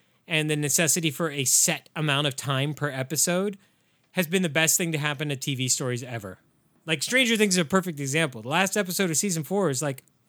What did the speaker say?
and the necessity for a set amount of time per episode has been the best thing to happen to TV stories ever. Like, Stranger Things is a perfect example. The last episode of season four is like